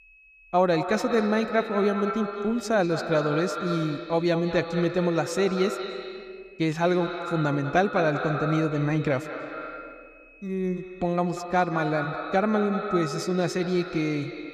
Ahora, el caso de Minecraft obviamente impulsa a los creadores y obviamente aquí metemos las series, que es algo fundamental para el contenido de Minecraft. Pongamos Carmalan. Carmalan pues es una serie que